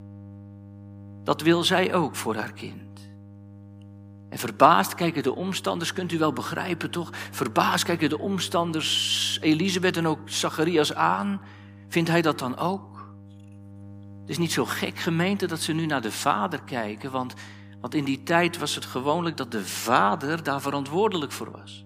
dat wil zij ook voor haar kind. En verbaasd kijken de omstanders, kunt u wel begrijpen toch? Verbaasd kijken de omstanders Elisabeth en ook Zacharias aan. Vindt hij dat dan ook? Het is niet zo gek gemeente dat ze nu naar de vader kijken. Want, want in die tijd was het gewoonlijk dat de vader daar verantwoordelijk voor was.